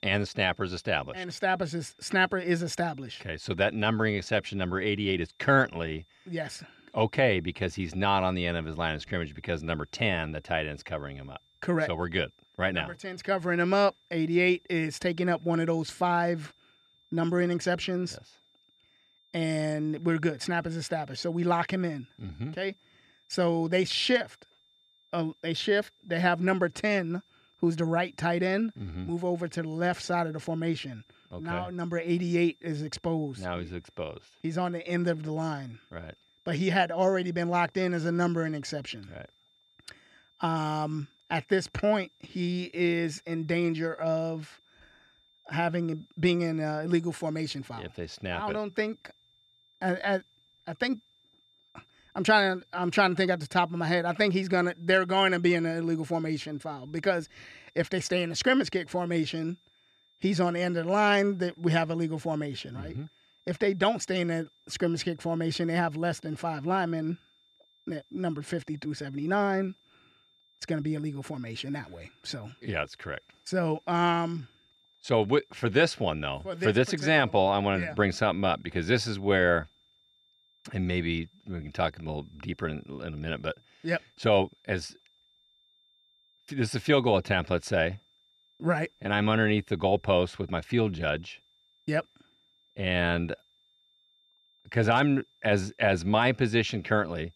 and the snapper is established. And the snapper is established. Okay. So that numbering exception, number eighty-eight, is currently yes okay because he's not on the end of his line of scrimmage because number ten, the tight end, is covering him up. Correct. So we're good right number now. Number 10's covering him up. Eighty eight is taking up one of those five numbering exceptions, Yes. and we're good. Snap is established, so we lock him in. Mm-hmm. Okay. So they shift. Uh, they shift. They have number ten, who's the right tight end, mm-hmm. move over to the left side of the formation. Okay. Now number eighty eight is exposed. Now he's exposed. He's on the end of the line. Right. But he had already been locked in as a numbering exception. Right. Um. At this point, he is in danger of having being in a illegal formation file. Yeah, if they snap I it. don't think. I, I, I think I'm trying to I'm trying to think at the top of my head. I think he's gonna they're going to be in an illegal formation file because if they stay in a scrimmage kick formation, he's on the end of the line that we have a legal formation, mm-hmm. right? If they don't stay in a scrimmage kick formation, they have less than five linemen, number fifty through seventy nine. It's going to be a legal formation that way. So yeah, that's correct. So, um so w- for this one though, for this, for this, this example, I want to yeah. bring something up because this is where, and maybe we can talk a little deeper in, in a minute. But yeah, so as this is a field goal attempt, let's say, right, and I'm underneath the goalpost with my field judge. Yep, and because I'm as as my position currently,